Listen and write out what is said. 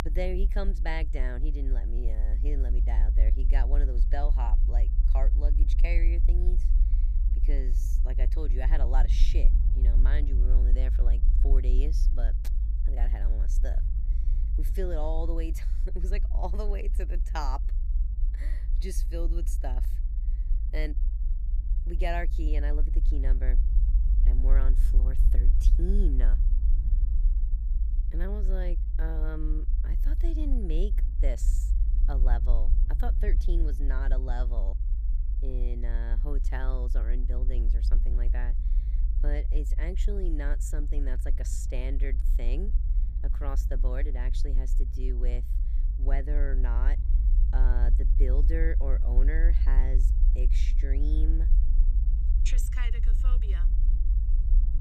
But there he comes back down. He didn't let me. Uh, he didn't let me die out there. He got one of those bellhop like cart luggage carrier thingies, because like I told you, I had a lot of shit. You know, mind you, we were only there for like four days, but I got had all my stuff. We fill it all the way to. It was like all the way to the top, just filled with stuff, and we get our key and I look at the key number, and we're on floor thirteen. And I was like, um, I thought they didn't make this a level. I thought thirteen was not a level in uh, hotels or in buildings or something like that. But it's actually not something that's like a standard thing across the board. It actually has to do with whether or not uh, the builder or owner has extreme triskaidekaphobia.